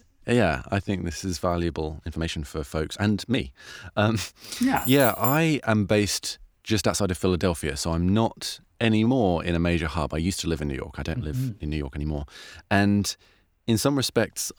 Yeah, I think this is valuable information for folks and me. Um, yeah, yeah. I am based just outside of Philadelphia, so I'm not anymore in a major hub. I used to live in New York. I don't mm-hmm. live in New York anymore, and. In some respects,